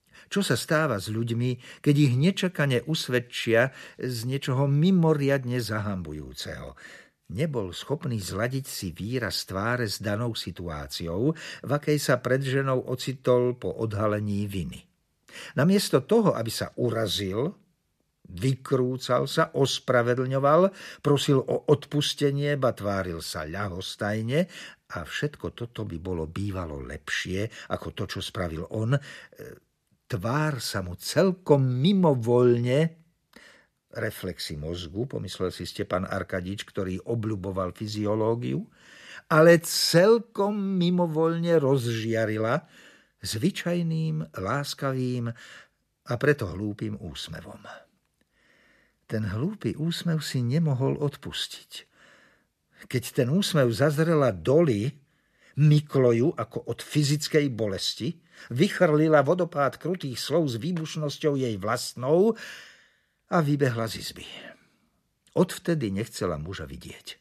čo sa stáva s ľuďmi, keď ich nečakane usvedčia z niečoho mimoriadne zahambujúceho. Nebol schopný zladiť si výraz tváre s danou situáciou, v akej sa pred ženou ocitol po odhalení viny. Namiesto toho, aby sa urazil, vykrúcal sa, ospravedlňoval, prosil o odpustenie, batváril sa ľahostajne a všetko toto by bolo bývalo lepšie, ako to, čo spravil on. Tvár sa mu celkom mimovoľne reflexy mozgu, pomyslel si Stepan Arkadič, ktorý obľuboval fyziológiu, ale celkom mimovoľne rozžiarila zvyčajným, láskavým a preto hlúpým úsmevom. Ten hlúpy úsmev si nemohol odpustiť. Keď ten úsmev zazrela doly, myklo ju ako od fyzickej bolesti, vychrlila vodopád krutých slov s výbušnosťou jej vlastnou a vybehla z izby. Odvtedy nechcela muža vidieť.